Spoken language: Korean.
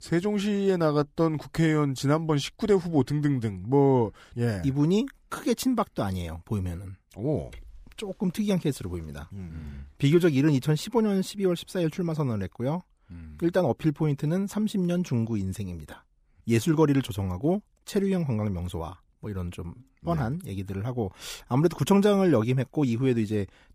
세종시에 나갔던 국회의원 지난번 19대 후보 등등등, 뭐, 예. 이분이 크게 친박도 아니에요, 보이면은. 오. 조금 특이한 케이스로 보입니다. 음, 음. 비교적 일은 2015년 12월 14일 출마 선언을 했고요. 음. 일단 어필 포인트는 30년 중구 인생입니다. 예술거리를 조성하고, 체류형 관광명소와뭐 이런 좀 뻔한 네. 얘기들을 하고, 아무래도 구청장을 역임했고, 이후에도 이제